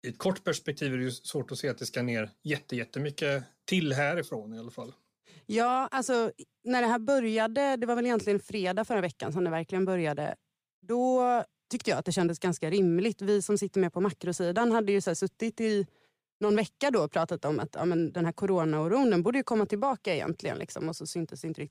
i ett kort perspektiv är det ju svårt att se att det ska ner jättemycket till härifrån i alla fall. Ja, alltså när det här började, det var väl egentligen fredag förra veckan som det verkligen började, då tyckte jag att det kändes ganska rimligt. Vi som sitter med på makrosidan hade ju så här, suttit i någon vecka då pratat om att ja, men den här corona-oron borde ju komma tillbaka egentligen liksom, och så syntes det inte